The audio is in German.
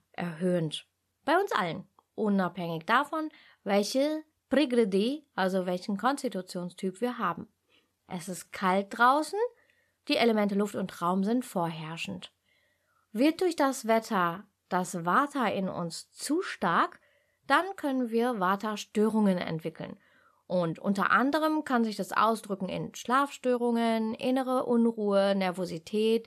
erhöht. Bei uns allen. Unabhängig davon, welche Prigridi, also welchen Konstitutionstyp wir haben. Es ist kalt draußen, die Elemente Luft und Raum sind vorherrschend. Wird durch das Wetter das Water in uns zu stark, dann können wir Waterstörungen entwickeln. Und unter anderem kann sich das ausdrücken in Schlafstörungen, innere Unruhe, Nervosität,